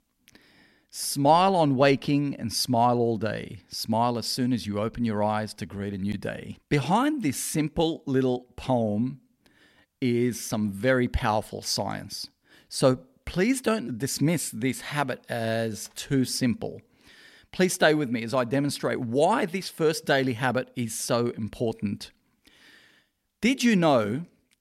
Smile on waking and smile all day. Smile as soon as you open your eyes to greet a new day. Behind this simple little poem is some very powerful science. So, please don't dismiss this habit as too simple. Please stay with me as I demonstrate why this first daily habit is so important. Did you know?